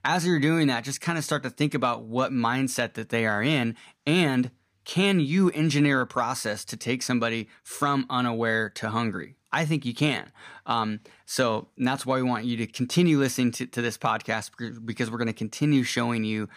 as you're doing that, just kind of start to think about what mindset that they are in and. Can you engineer a process to take somebody from unaware to hungry? I think you can. Um, so that's why we want you to continue listening to, to this podcast because we're going to continue showing you